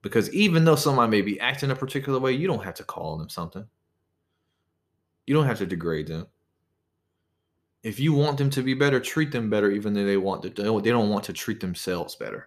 Because even though somebody may be acting a particular way, you don't have to call them something. You don't have to degrade them. If you want them to be better, treat them better, even though they want to they don't, they don't want to treat themselves better.